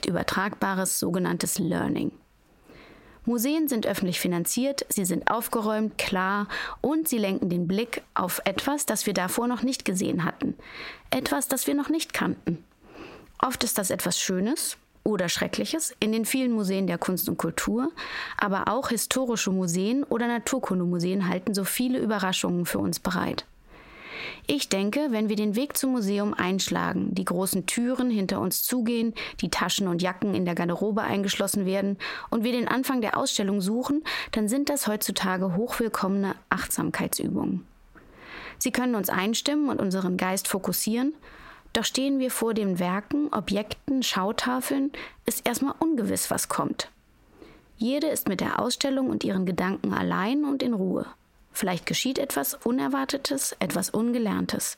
übertragbares sogenanntes Learning. Museen sind öffentlich finanziert, sie sind aufgeräumt, klar und sie lenken den Blick auf etwas, das wir davor noch nicht gesehen hatten. Etwas, das wir noch nicht kannten. Oft ist das etwas Schönes oder Schreckliches in den vielen Museen der Kunst und Kultur, aber auch historische Museen oder Naturkundemuseen halten so viele Überraschungen für uns bereit. Ich denke, wenn wir den Weg zum Museum einschlagen, die großen Türen hinter uns zugehen, die Taschen und Jacken in der Garderobe eingeschlossen werden und wir den Anfang der Ausstellung suchen, dann sind das heutzutage hochwillkommene Achtsamkeitsübungen. Sie können uns einstimmen und unseren Geist fokussieren, doch stehen wir vor den Werken, Objekten, Schautafeln, ist erstmal ungewiss, was kommt. Jede ist mit der Ausstellung und ihren Gedanken allein und in Ruhe. Vielleicht geschieht etwas Unerwartetes, etwas Ungelerntes.